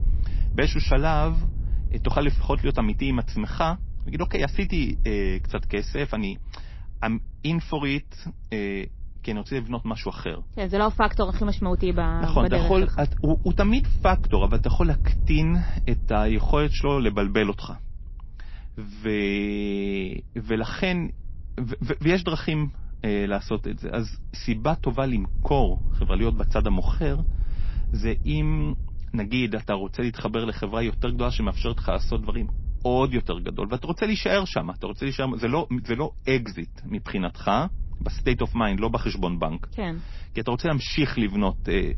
שלב תוכל לפחות להיות אמיתי עם עצמך, ולהגיד אוקיי, okay, עשיתי אה, קצת כסף, אני I'm in for it, אה, כי כן, אני רוצה לבנות משהו אחר. כן, זה לא הפקטור הכי משמעותי ב- נכון, בדרך יכול, שלך. הוא, הוא, הוא תמיד פקטור, אבל אתה יכול להקטין את היכולת שלו לבלבל אותך. ו- ולכן, ו- ו- ויש דרכים uh, לעשות את זה. אז סיבה טובה למכור חברליות בצד המוכר, זה אם נגיד אתה רוצה להתחבר לחברה יותר גדולה שמאפשרת לך לעשות דברים עוד יותר גדול, ואתה רוצה להישאר שם, אתה רוצה להישאר, זה לא אקזיט לא מבחינתך, בסטייט אוף מיינד, לא בחשבון בנק. כן. כי אתה רוצה להמשיך לבנות uh,